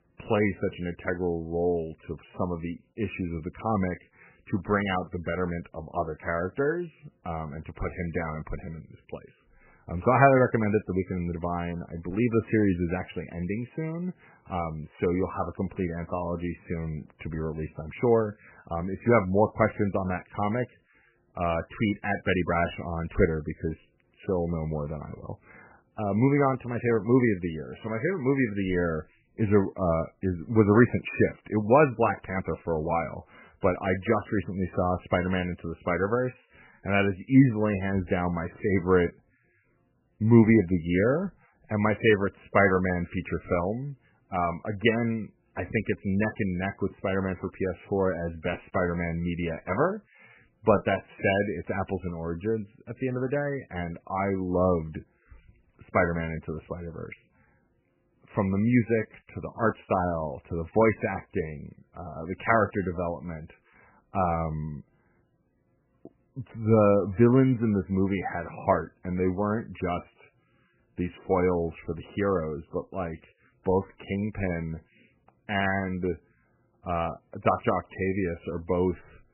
plays such an integral role to some of the issues of the comic to bring out the betterment of other characters um, and to put him down and put him in his place. Um, so I highly recommend it. The Weekend in the Divine. I believe the series is actually ending soon, um, so you'll have a complete anthology soon to be released. I'm sure. Um, if you have more questions on that comic, uh, tweet at Betty Brash on Twitter because she'll know more than I will. Uh, moving on to my favorite movie of the year. So my favorite movie of the year is a uh, is was a recent shift. It was Black Panther for a while, but I just recently saw Spider Man into the Spider Verse, and that is easily hands down my favorite. Movie of the year, and my favorite Spider Man feature film. Um, again, I think it's neck and neck with Spider Man for PS4 as best Spider Man media ever. But that said, it's apples and origins at the end of the day. And I loved Spider Man Into the Spider Verse from the music to the art style to the voice acting, uh, the character development. Um, the villains in this movie had heart and they weren't just these foils for the heroes, but like both Kingpin and uh, Dr. Octavius are both